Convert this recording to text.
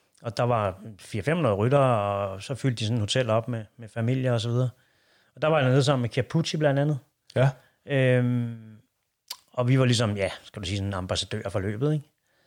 Og der var 4-500 rytter, og så fyldte de sådan en hotel op med, med familie og så videre. Og der var jeg nede sammen med Capucci blandt andet. Ja. Øhm, og vi var ligesom, ja, skal du sige, sådan en ambassadør for løbet, ikke?